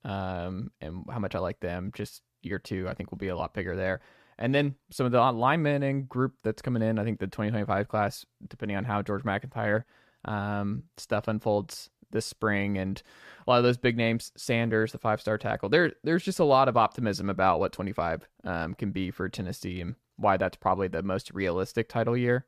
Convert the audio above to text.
Um, and how much I like them. Just year two, I think, will be a lot bigger there. And then some of the lineman and group that's coming in. I think the 2025 class, depending on how George McIntyre, um, stuff unfolds this spring, and a lot of those big names, Sanders, the five-star tackle. There, there's just a lot of optimism about what 25, um, can be for Tennessee. And, why that's probably the most realistic title year